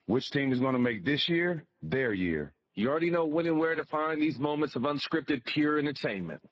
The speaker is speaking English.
Which team is going to make this year their year? You already know when and where to find these moments of unscripted, pure entertainment.